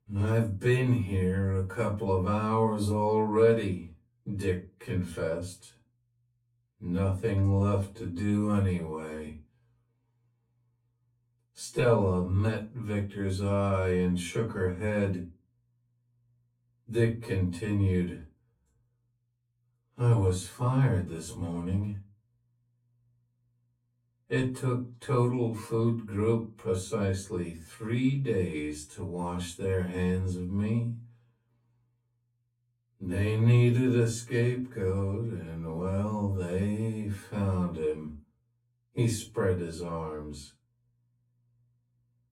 I've been here a couple of hours already, Dick confessed. Nothing left to do anyway. Stella met Victor's eye and shook her head. Dick continued, I was fired this morning. It took Total Food Group precisely three days to wash their hands of me. They needed a scapegoat, and well, they found him. He spread his arms.